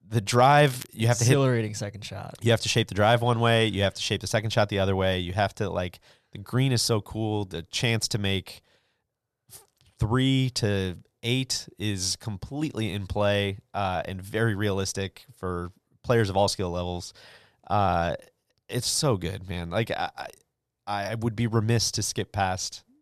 the drive you it's have exhilarating to hilarating second shot you have to shape the drive one way you have to shape the second shot the other way you have to like the green is so cool the chance to make three to eight is completely in play uh, and very realistic for players of all skill levels uh, it's so good man like I i would be remiss to skip past